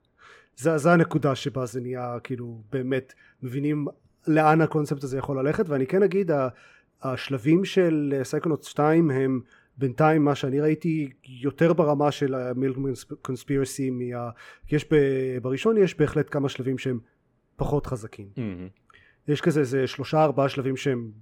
No, no. זה, זה הנקודה שבה זה נהיה כאילו באמת מבינים לאן הקונספט הזה יכול ללכת ואני כן אגיד ה- השלבים של סייקונות 2 הם בינתיים מה שאני ראיתי יותר ברמה של המילקמן קונספירסי מה... יש ב- בראשון יש בהחלט כמה שלבים שהם פחות חזקים. Mm-hmm. יש כזה איזה שלושה ארבעה שלבים שהם